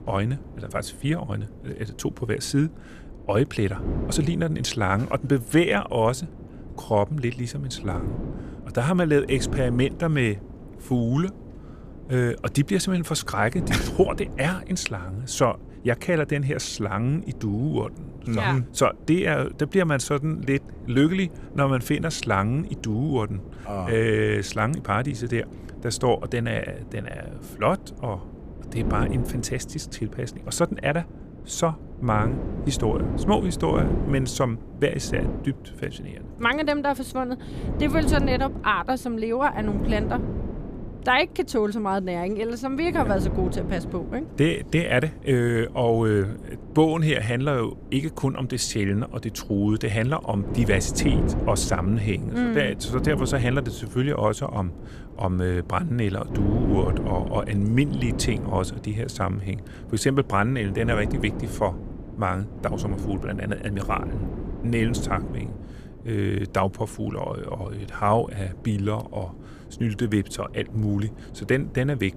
øjne, eller faktisk fire øjne, altså to på hver side, øjepletter, og så ligner den en slange, og den bevæger også kroppen lidt ligesom en slange. Og der har man lavet eksperimenter med fugle, og de bliver simpelthen forskrækket. De tror, det er en slange. så jeg kalder den her slange i slangen i ja. duorden. Så det er, der bliver man sådan lidt lykkelig, når man finder slangen i duorden. Oh. Øh, slangen i paradiset der, der står, og den er, den er flot, og, og det er bare en fantastisk tilpasning. Og sådan er der så mange historier. Små historier, men som hver især er dybt fascinerende. Mange af dem, der er forsvundet, det er vel sådan netop arter, som lever af nogle planter der ikke kan tåle så meget næring, eller som vi ikke har været så gode til at passe på. Ikke? Det, det er det, øh, og øh, bogen her handler jo ikke kun om det sjældne og det truede, det handler om diversitet og sammenhæng. Mm. Så, der, så derfor så handler det selvfølgelig også om om øh, brændenælder og dugeurt, og, og almindelige ting også, og de her sammenhæng. For eksempel brændenælden, den er rigtig vigtig for mange dagsommerfugle, blandt andet admiralen nælens Takvinge øh, og, et hav af biller og snyltevips og alt muligt. Så den, den er